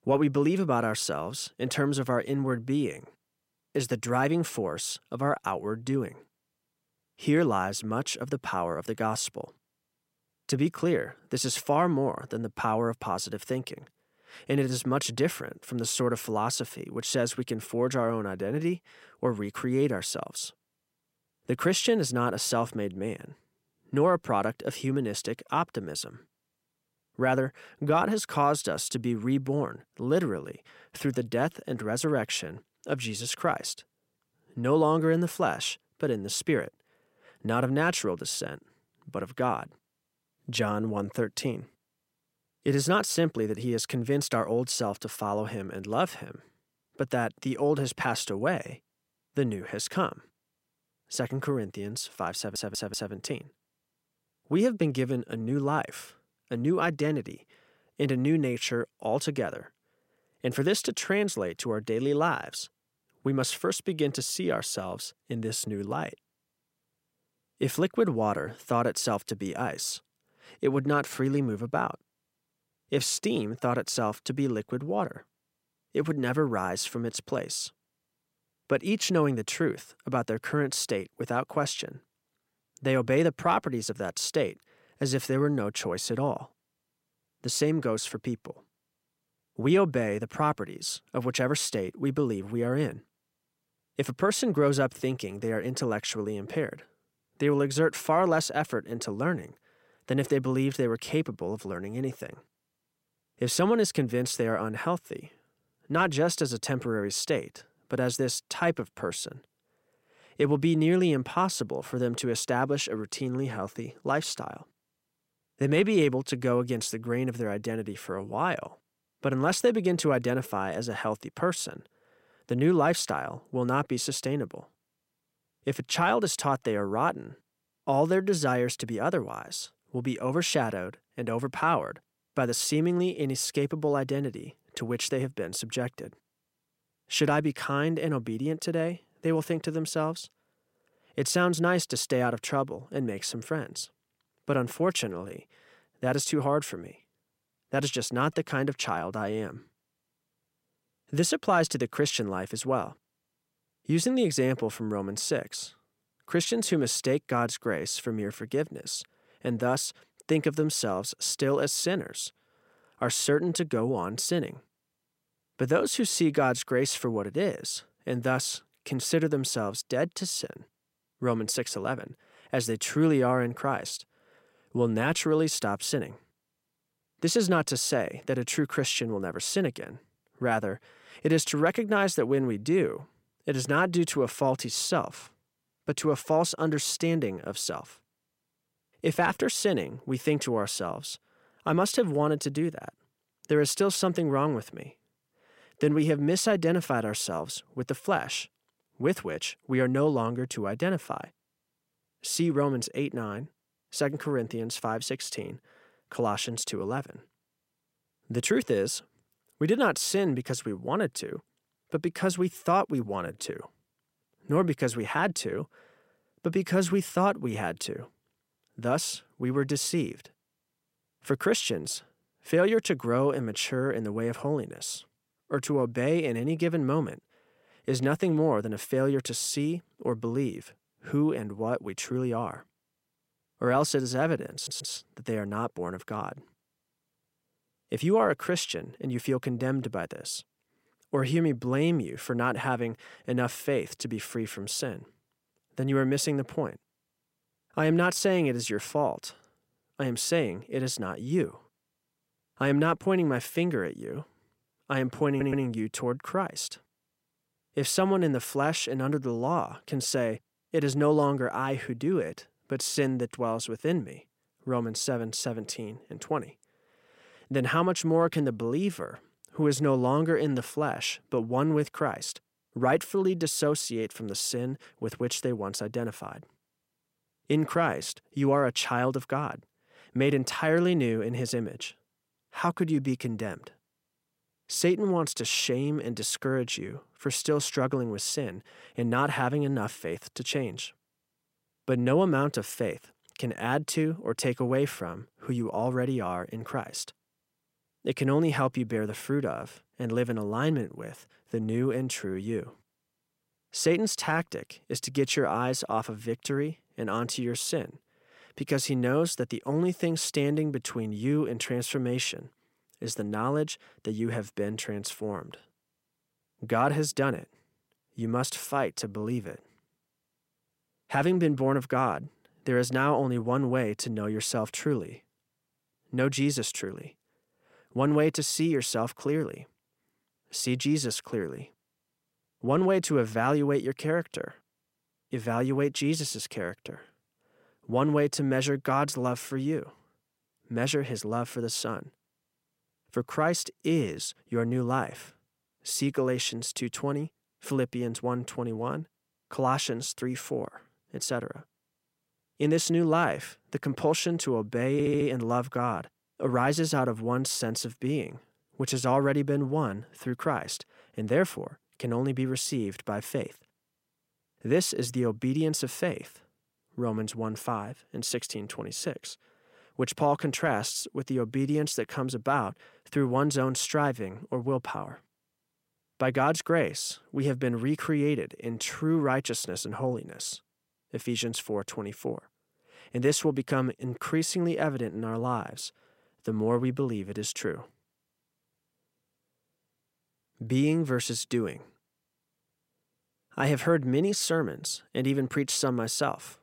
What we believe about ourselves in terms of our inward being is the driving force of our outward doing. Here lies much of the power of the gospel. To be clear, this is far more than the power of positive thinking, and it is much different from the sort of philosophy which says we can forge our own identity or recreate ourselves. The Christian is not a self made man, nor a product of humanistic optimism rather god has caused us to be reborn literally through the death and resurrection of jesus christ no longer in the flesh but in the spirit not of natural descent but of god john 1:13 it is not simply that he has convinced our old self to follow him and love him but that the old has passed away the new has come second corinthians 5:17 we have been given a new life a new identity a new nature altogether. and for this to translate to our daily lives, we must first begin to see ourselves in this new light. If liquid water thought itself to be ice, it would not freely move about. If steam thought itself to be liquid water, it would never rise from its place. But each knowing the truth about their current state without question, they obey the properties of that state as if there were no choice at all. The same goes for people. We obey the properties of whichever state we believe we are in. If a person grows up thinking they are intellectually impaired, they will exert far less effort into learning than if they believed they were capable of learning anything. If someone is convinced they are unhealthy, not just as a temporary state, but as this type of person, it will be nearly impossible for them to establish a routinely healthy lifestyle. They may be able to go against the grain of their identity for a while, but unless they begin to identify as a healthy person, the new lifestyle will not be sustainable. If a child is taught they are rotten, all their desires to be otherwise will be overshadowed and overpowered by the seemingly inescapable identity to which they have been subjected. Should I be kind and obedient today? they will think to themselves. It sounds nice to stay out of trouble and make some friends. But unfortunately, that is too hard for me. That is just not the kind of child I am. This applies to the Christian life as well. Using the example from Romans 6, Christians who mistake God's grace for mere forgiveness and thus think of themselves still as sinners are certain to go on sinning. But those who see God's grace for what it is and thus consider themselves dead to sin, Romans 6:11, as they truly are in Christ. Will naturally stop sinning. This is not to say that a true Christian will never sin again. Rather, it is to recognize that when we do, it is not due to a faulty self, but to a false understanding of self. If after sinning we think to ourselves, I must have wanted to do that, there is still something wrong with me, then we have misidentified ourselves with the flesh, with which we are no longer to identify. See Romans 8 9. 2 Corinthians 5:16, Colossians 2:11. The truth is, we did not sin because we wanted to, but because we thought we wanted to; nor because we had to, but because we thought we had to. Thus, we were deceived. For Christians, failure to grow and mature in the way of holiness, or to obey in any given moment, is nothing more than a failure to see or believe who and what we truly are. Or else it is evidence that they are not born of God. If you are a Christian and you feel condemned by this, or hear me blame you for not having enough faith to be free from sin, then you are missing the point. I am not saying it is your fault. I am saying it is not you. I am not pointing my finger at you. I am pointing you toward Christ. If someone in the flesh and under the law can say, It is no longer I who do it, but sin that dwells within me, Romans 7:17 7, and 20. Then, how much more can the believer, who is no longer in the flesh but one with Christ, rightfully dissociate from the sin with which they once identified? In Christ, you are a child of God, made entirely new in His image. How could you be condemned? Satan wants to shame and discourage you for still struggling with sin and not having enough faith to change. But no amount of faith can add to or take away from who you already are in Christ. It can only help you bear the fruit of and live in alignment with the new and true you. Satan's tactic is to get your eyes off of victory and onto your sin because he knows that the only thing standing between you and transformation is the knowledge that you have been transformed. God has done it. You must fight to believe it having been born of god, there is now only one way to know yourself truly. know jesus truly. one way to see yourself clearly. see jesus clearly. one way to evaluate your character. evaluate jesus' character. one way to measure god's love for you. measure his love for the son. for christ is your new life. see galatians 2.20, philippians 1.21, colossians 3.4. Etc. In this new life, the compulsion to obey and love God arises out of one's sense of being, which has already been won through Christ and therefore can only be received by faith. This is the obedience of faith, Romans one five and sixteen twenty six, which Paul contrasts with the obedience that comes about through one's own striving or willpower. By God's grace, we have been recreated in true righteousness and holiness. Ephesians 4:24. And this will become increasingly evident in our lives the more we believe it is true. Being versus doing. I have heard many sermons and even preached some myself